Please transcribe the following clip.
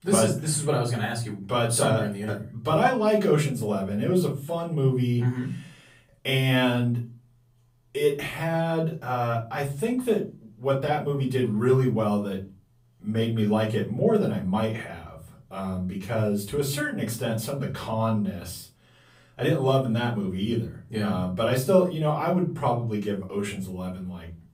this but, is this is what i was going to ask you but somewhere uh, in the interview but i like oceans 11 it was a fun movie mm-hmm. and it had, uh, I think that what that movie did really well that made me like it more than I might have, um, because to a certain extent, some of the conness I didn't love in that movie either. Yeah, um, but I still, you know, I would probably give Ocean's Eleven like